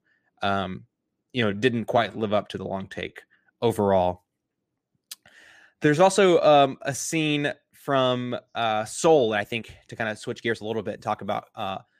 Um, you know, didn't quite live up to the long take overall. There's also um, a scene from uh, Soul that I think to kind of switch gears a little bit and talk about